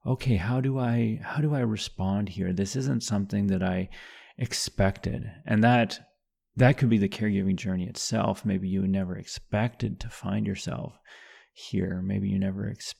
okay how do i how do i respond here this isn't something that i expected and that that could be the caregiving journey itself maybe you never expected to find yourself here maybe you never